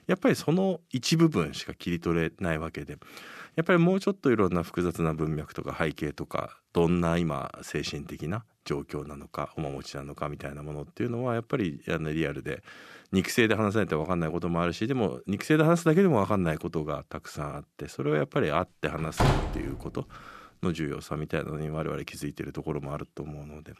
やっぱりその一部分しか切り取れないわけでやっぱりもうちょっといろんな複雑な文脈とか背景とかどんな今精神的な状況なのかお守りなのかみたいなものっていうのはやっぱりリアルで肉声で話さないと分かんないこともあるしでも肉声で話すだけでも分かんないことがたくさんあってそれはやっぱり会って話すっていうことの重要さみたいなのに我々気づいているところもあると思うので